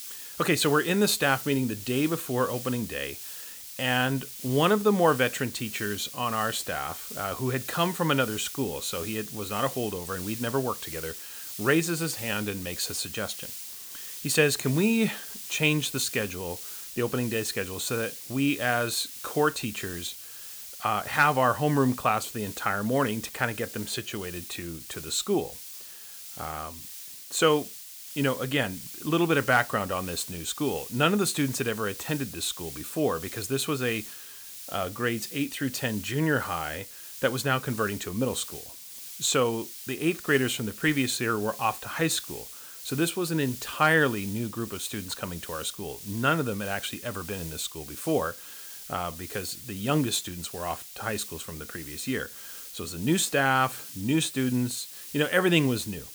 Okay. So we're in the staff meeting the day before opening day, and one of the more veteran teachers on our staff, uh, who had come from another school, so he had, was not a holdover and we'd never worked together, raises his hand and makes a suggestion. He says, "Can we change the schedule, the opening day schedule, so that we, as core teachers, uh, have our homeroom class for the entire morning to kind of get them situated to to the school?" Um so you know again, a little bit of background on this new school. none of the students had ever attended this school before because this was a uh, grades 8 through 10 junior high that was now converting to a middle school. So the eighth graders from the previous year were off to high school. so this was an entirely new group of students coming to our school. None of them had actually ever been in this school before uh, because the youngest students were off to high schools from the previous year. So it was a new staff, new students, you know, everything was new.